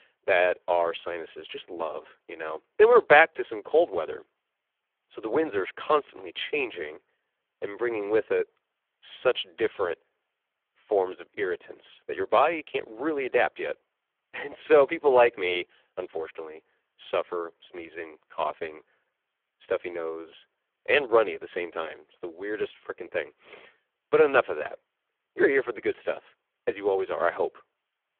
that our sinuses just love, you know. Then we're back to some cold weather. So the winds are constantly changing and bringing with it such different forms of irritants that your body can't really adapt yet. And so people like me, unfortunately, suffer sneezing, coughing, stuffy nose. And runny at the same time. It's the weirdest freaking thing. But enough of that. You're here for the good stuff, as you always are, I hope.